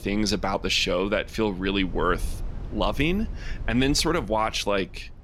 about the show that feel really worth loving, and then sort of watch like